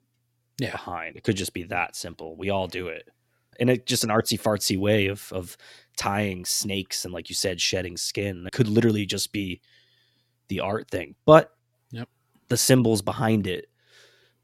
yeah. behind. It could just be that simple. We all do it. And it's just an artsy-fartsy way of of tying snakes and, like you said, shedding skin. It could literally just be the art thing. But yep. the symbols behind it,